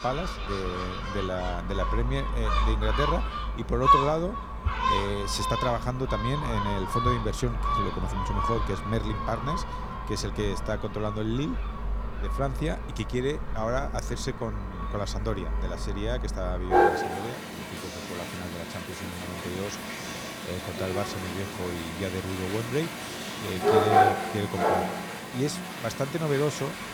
Palace de, de, la, de la Premier eh, de Inglaterra. Y por otro lado, eh, se está trabajando también en el fondo de inversión que lo conoce mucho mejor, que es Merlin Partners, que es el que está controlando el Lille de Francia y que quiere ahora hacerse con, con la Sandoria, de la serie A que está viviendo la Sandoria, el equipo que jugó la final de la Champions en el 92. Contra el Barça en el viejo y ya de ruido Wembley, eh, quiere, quiere comprar. Y es bastante novedoso